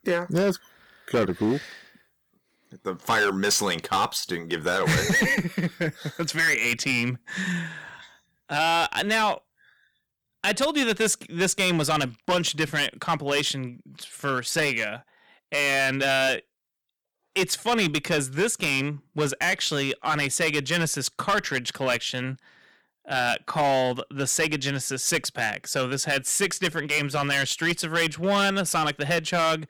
yeah yeah it's kind of cool the fire missling cops didn't give that away. That's very a team. Uh now I told you that this this game was on a bunch of different compilations for Sega. And uh it's funny because this game was actually on a Sega Genesis cartridge collection uh called the Sega Genesis Six Pack. So this had six different games on there: Streets of Rage 1, Sonic the Hedgehog,